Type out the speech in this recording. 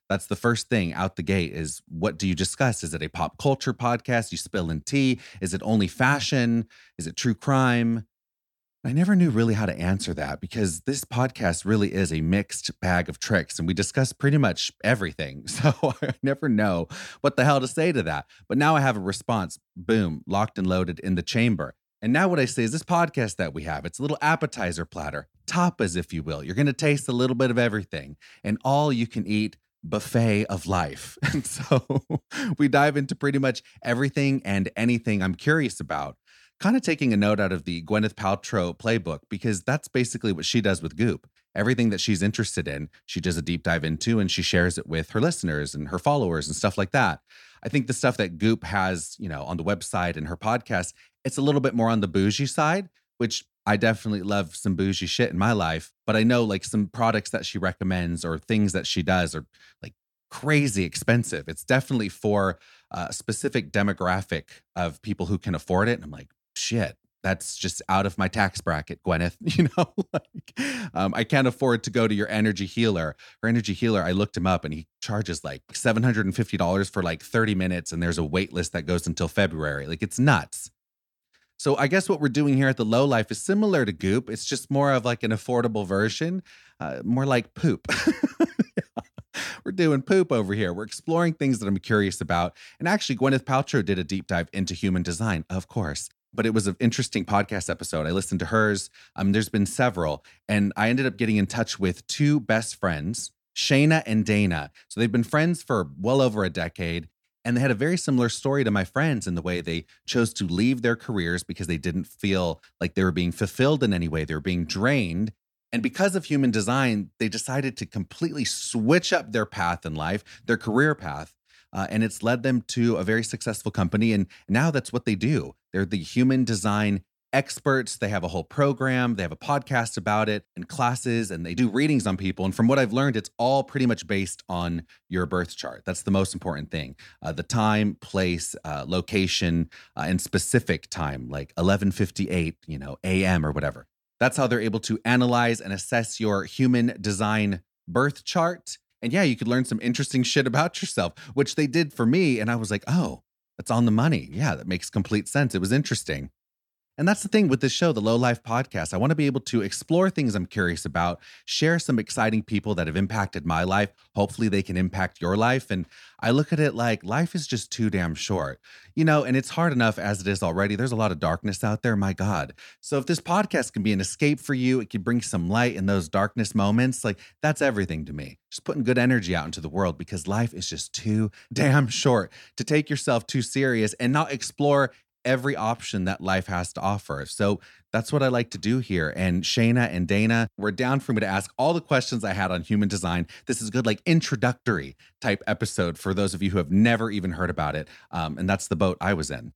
that's the first thing out the gate is what do you discuss? Is it a pop culture podcast you spill in tea? Is it only fashion? Is it true crime? I never knew really how to answer that because this podcast really is a mixed bag of tricks and we discuss pretty much everything. So I never know what the hell to say to that. But now I have a response boom, locked and loaded in the chamber. And now what I say is this podcast that we have, it's a little appetizer platter, tapas, if you will. You're gonna taste a little bit of everything and all you can eat, buffet of life. And so we dive into pretty much everything and anything I'm curious about, kind of taking a note out of the Gwyneth Paltrow playbook, because that's basically what she does with Goop. Everything that she's interested in, she does a deep dive into and she shares it with her listeners and her followers and stuff like that. I think the stuff that Goop has, you know, on the website and her podcast. It's a little bit more on the bougie side, which I definitely love some bougie shit in my life. But I know like some products that she recommends or things that she does are like crazy expensive. It's definitely for a specific demographic of people who can afford it. And I'm like, shit, that's just out of my tax bracket, Gwyneth. You know, like, um, I can't afford to go to your energy healer. Her energy healer, I looked him up and he charges like $750 for like 30 minutes. And there's a wait list that goes until February. Like, it's nuts. So I guess what we're doing here at the Low Life is similar to Goop. It's just more of like an affordable version, uh, more like poop. yeah. We're doing poop over here. We're exploring things that I'm curious about. And actually, Gwyneth Paltrow did a deep dive into human design, of course. But it was an interesting podcast episode. I listened to hers. Um, there's been several, and I ended up getting in touch with two best friends, Shayna and Dana. So they've been friends for well over a decade. And they had a very similar story to my friends in the way they chose to leave their careers because they didn't feel like they were being fulfilled in any way. They were being drained. And because of human design, they decided to completely switch up their path in life, their career path. Uh, and it's led them to a very successful company. And now that's what they do, they're the human design experts they have a whole program they have a podcast about it and classes and they do readings on people and from what i've learned it's all pretty much based on your birth chart that's the most important thing uh, the time place uh, location uh, and specific time like 11:58 you know am or whatever that's how they're able to analyze and assess your human design birth chart and yeah you could learn some interesting shit about yourself which they did for me and i was like oh that's on the money yeah that makes complete sense it was interesting and that's the thing with this show, the Low Life Podcast. I wanna be able to explore things I'm curious about, share some exciting people that have impacted my life. Hopefully, they can impact your life. And I look at it like life is just too damn short, you know, and it's hard enough as it is already. There's a lot of darkness out there, my God. So if this podcast can be an escape for you, it can bring some light in those darkness moments. Like that's everything to me. Just putting good energy out into the world because life is just too damn short to take yourself too serious and not explore. Every option that life has to offer. So that's what I like to do here. And Shana and Dana were down for me to ask all the questions I had on Human Design. This is a good, like, introductory type episode for those of you who have never even heard about it. Um, and that's the boat I was in.